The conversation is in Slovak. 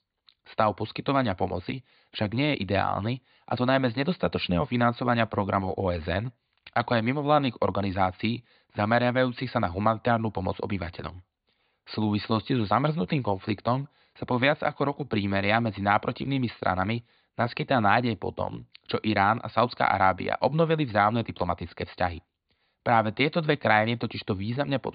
Stav poskytovania pomoci však nie je ideálny, a to najmä z nedostatočného financovania programov OSN, ako aj mimovládnych organizácií zameriavajúcich sa na humanitárnu pomoc obyvateľom. V súvislosti so zamrznutým konfliktom sa po viac ako roku prímeria medzi náprotivnými stranami naskytá nádej potom, čo Irán a Saudská Arábia obnovili vzájomné diplomatické vzťahy. Práve tieto dve krajiny totižto významne